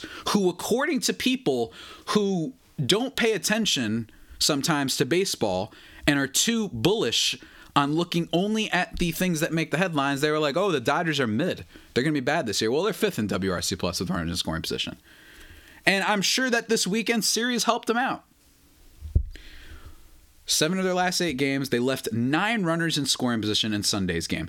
who according to people who don't pay attention sometimes to baseball and are too bullish on looking only at the things that make the headlines, they were like, oh, the Dodgers are mid. They're gonna be bad this year. Well, they're fifth in WRC plus with runners in scoring position. And I'm sure that this weekend series helped them out. Seven of their last eight games, they left nine runners in scoring position in Sunday's game.